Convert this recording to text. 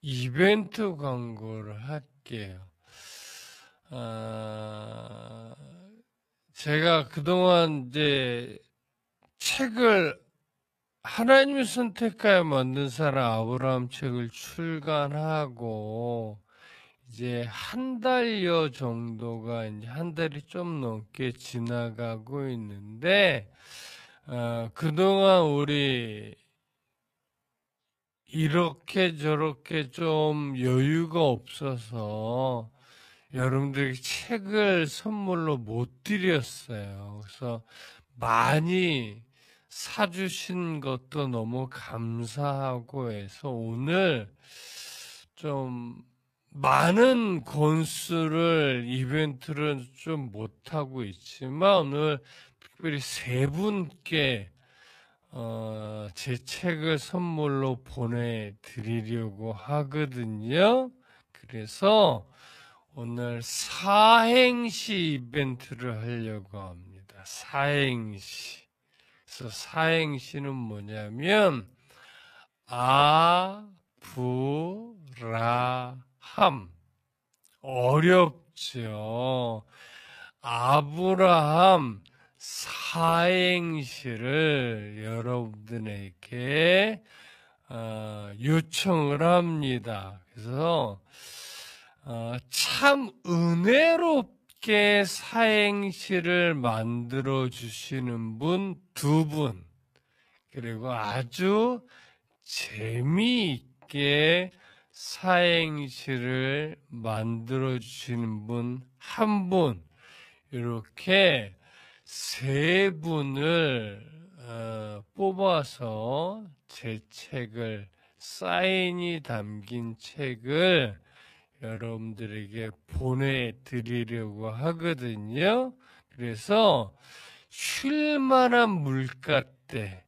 이벤트 광고를 할게요. 제가 그 동안 이제 책을 하나님의선택하에 만든 사람 아브라함 책을 출간하고 이제 한 달여 정도가 이제 한 달이 좀 넘게 지나가고 있는데 그 동안 우리 이렇게 저렇게 좀 여유가 없어서 여러분들께 책을 선물로 못 드렸어요. 그래서 많이 사 주신 것도 너무 감사하고 해서 오늘 좀. 많은 권수를 이벤트를 좀 못하고 있지만, 오늘 특별히 세 분께 어~ 제 책을 선물로 보내드리려고 하거든요. 그래서 오늘 사행시 이벤트를 하려고 합니다. 사행시. 그래서 사행시는 뭐냐면 아브라함 어렵죠. 아브라함 사행시를 여러분들에게 어~ 요청을 합니다. 그래서 어~ 참 은혜롭게 사행시를 만들어 주시는 분두분 분, 그리고 아주 재미있게 사행시를 만들어 주시는 분한분 이렇게 세 분을 어, 뽑아서 제 책을 사인이 담긴 책을 여러분들에게 보내드리려고 하거든요. 그래서 쉴만한 물가 때